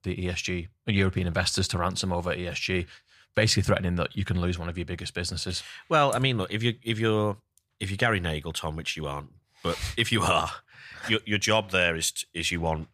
the ESG, European investors to ransom over ESG, basically threatening that you can lose one of your biggest businesses. Well, I mean, look if you if you're if you're Gary Nagel, Tom, which you aren't, but if you are, you, your job there is t- is you want